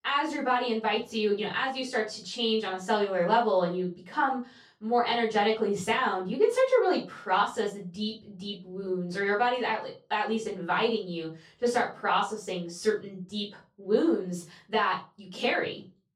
as your body invites you, you know, as you start to change on a cellular level and you become more energetically sound, you can start to really process deep, deep wounds, or your body's at, le- at least inviting you to start processing certain deep wounds that you carry.